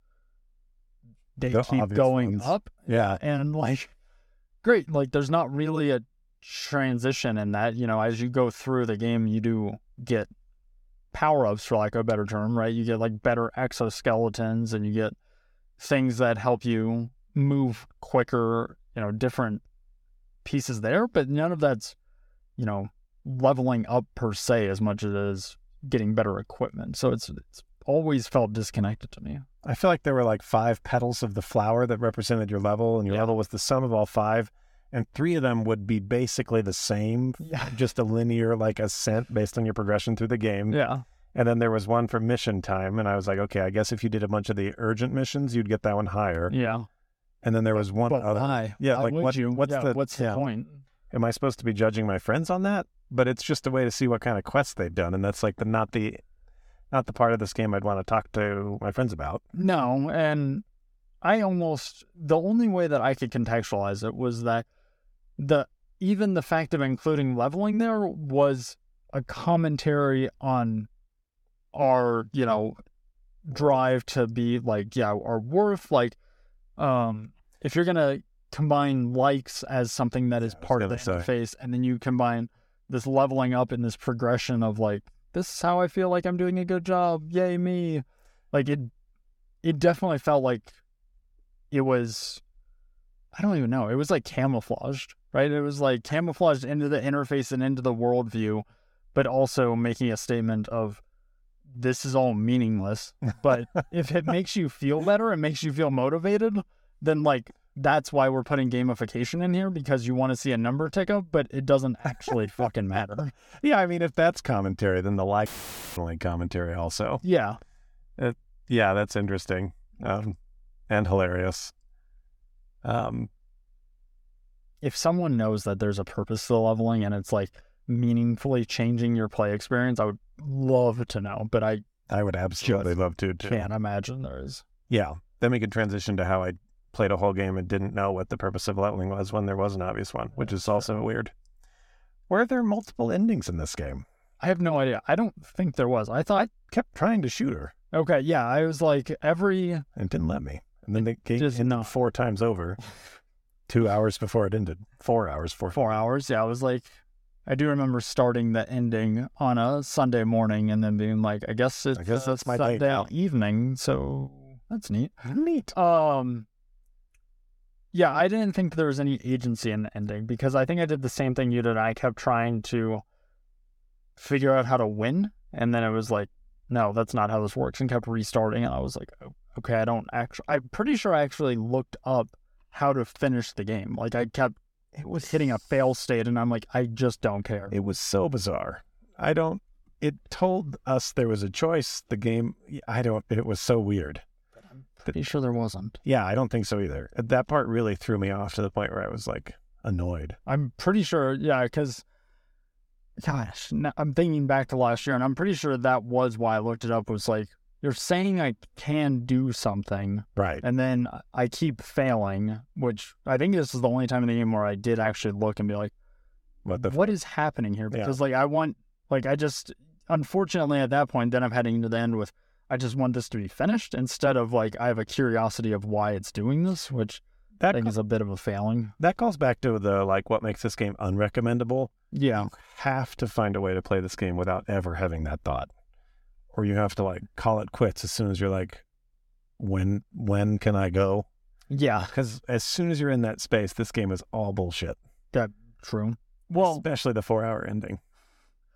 they They're keep going ones. up. Yeah. And, and like, great. Like, there's not really a Transition in that, you know, as you go through the game, you do get power ups for like a better term, right? You get like better exoskeletons and you get things that help you move quicker, you know, different pieces there. But none of that's, you know, leveling up per se as much as it is getting better equipment. So it's, it's always felt disconnected to me. I feel like there were like five petals of the flower that represented your level and your level, level. was the sum of all five. And three of them would be basically the same, yeah. just a linear like ascent based on your progression through the game. Yeah, and then there was one for mission time, and I was like, okay, I guess if you did a bunch of the urgent missions, you'd get that one higher. Yeah, and then there was one but other. I, yeah, I like what, What's, yeah, the, what's yeah, the point? Am I supposed to be judging my friends on that? But it's just a way to see what kind of quests they've done, and that's like the not the, not the part of this game I'd want to talk to my friends about. No, and I almost the only way that I could contextualize it was that. The even the fact of including leveling there was a commentary on our, you know, drive to be like, yeah, our worth. Like, um, if you're gonna combine likes as something that is part of the so. face, and then you combine this leveling up in this progression of like, this is how I feel like I'm doing a good job, yay me. Like it it definitely felt like it was I don't even know, it was like camouflaged. Right, it was like camouflaged into the interface and into the worldview, but also making a statement of, this is all meaningless. But if it makes you feel better, it makes you feel motivated. Then like that's why we're putting gamification in here because you want to see a number tick up, but it doesn't actually fucking matter. yeah, I mean, if that's commentary, then the likes definitely commentary. Also, yeah, it, yeah, that's interesting um, and hilarious. Um. If someone knows that there's a purpose to the leveling and it's like meaningfully changing your play experience, I would love to know. But I, I would absolutely love to. Too. Can't imagine there is. Yeah, then we could transition to how I played a whole game and didn't know what the purpose of leveling was when there was an obvious one, yeah, which is also sure. weird. Were there multiple endings in this game? I have no idea. I don't think there was. I thought I kept trying to shoot her. Okay, yeah, I was like every and didn't let me, and then they it came in the... four times over. Two hours before it ended. Four hours, four. Four hours. Yeah. I was like I do remember starting the ending on a Sunday morning and then being like, I guess it's I guess a that's my Sunday evening. So that's neat. Neat. Um Yeah, I didn't think there was any agency in the ending because I think I did the same thing you did. I kept trying to figure out how to win. And then it was like, No, that's not how this works and kept restarting and I was like, okay, I don't actually I'm pretty sure I actually looked up. How to finish the game? Like I kept, it was hitting a fail state, and I'm like, I just don't care. It was so bizarre. I don't. It told us there was a choice. The game. I don't. It was so weird. But I'm pretty the, sure there wasn't. Yeah, I don't think so either. That part really threw me off to the point where I was like annoyed. I'm pretty sure. Yeah, because, gosh, now, I'm thinking back to last year, and I'm pretty sure that was why I looked it up. Was like. You're saying I can do something, right? And then I keep failing. Which I think this is the only time in the game where I did actually look and be like, "What the f- What is happening here?" Because yeah. like I want, like I just, unfortunately, at that point, then I'm heading to the end with, I just want this to be finished instead of like I have a curiosity of why it's doing this, which that I think ca- is a bit of a failing. That calls back to the like, what makes this game unrecommendable? Yeah, I have to find a way to play this game without ever having that thought. Or you have to like call it quits as soon as you're like, when when can I go? Yeah, because as soon as you're in that space, this game is all bullshit. That's true. Especially well, especially the four hour ending.